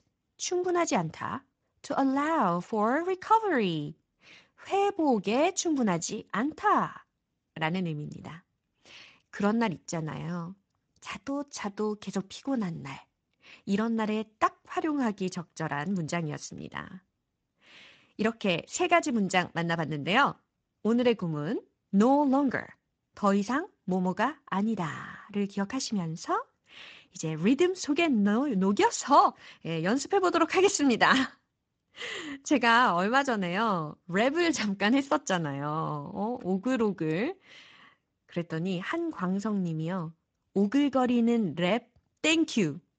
충분하지 않다. to allow for recovery. 회복에 충분하지 않다. 라는 의미입니다. 그런 날 있잖아요. 자도 자도 계속 피곤한 날 이런 날에 딱 활용하기 적절한 문장이었습니다. 이렇게 세 가지 문장 만나봤는데요. 오늘의 구문 no longer 더 이상 모모가 아니다를 기억하시면서 이제 리듬 속에 노, 녹여서 예, 연습해 보도록 하겠습니다. 제가 얼마 전에요 랩을 잠깐 했었잖아요 어, 오글오글 그랬더니 한광성님이요 오글거리는 랩 땡큐